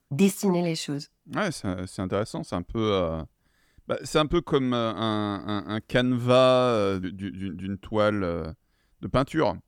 dessiner les choses. Ouais, c'est, c'est intéressant, c'est un peu. Euh... C'est un peu comme un, un, un canevas d'une, d'une toile de peinture.